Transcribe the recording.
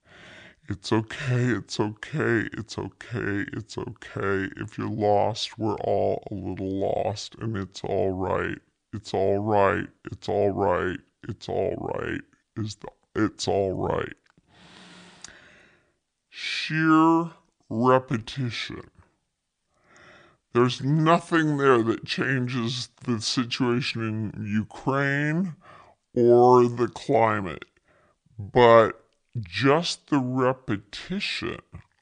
it's okay it's okay it's okay it's okay if you're lost we're all a little lost and it's all right it's all right it's all right it's all right is it's all right, it's all right. It's all right. Sheer repetition. There's nothing there that changes the situation in Ukraine or the climate, but just the repetition